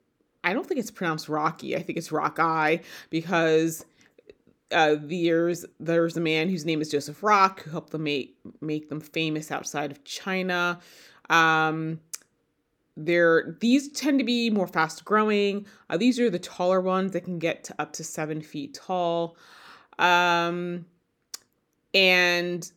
I don't think it's pronounced Rocky. I think it's Rock Eye because uh there's, there's a man whose name is Joseph Rock, who helped them make make them famous outside of China. Um they're these tend to be more fast growing. Uh, these are the taller ones that can get to up to seven feet tall. Um and